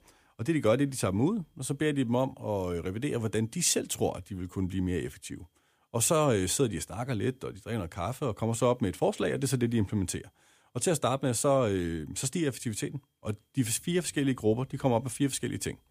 og det de gør, er, det er, de tager dem ud, og så beder de dem om at revidere, hvordan de selv tror, at de vil kunne blive mere effektive. Og så øh, sidder de og snakker lidt, og de drikker noget kaffe, og kommer så op med et forslag, og det er så det, de implementerer. Og til at starte med, så, øh, så stiger effektiviteten, og de fire forskellige grupper, de kommer op med fire forskellige ting.